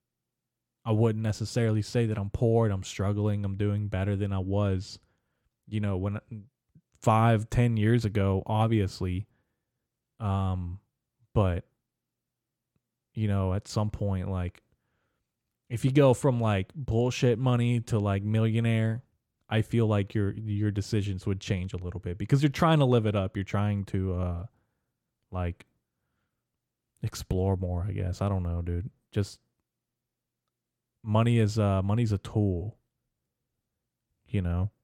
I wouldn't necessarily say that I'm poor and I'm struggling I'm doing better than I was you know when Five ten years ago, obviously um but you know, at some point, like if you go from like bullshit money to like millionaire, I feel like your your decisions would change a little bit because you're trying to live it up, you're trying to uh like explore more, I guess I don't know, dude, just money is uh money's a tool, you know.